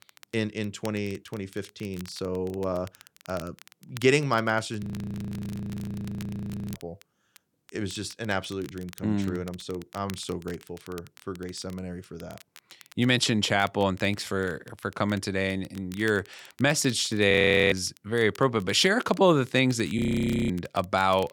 in in 20, 2015. So uh, uh, getting my master's in chapel. It was just an absolute dream come mm. true. And I'm so I'm so grateful for for Grace Seminary for that. You mentioned chapel and thanks for, for coming today and, and your message today was very appropriate. But share a couple of the things that you mentioned about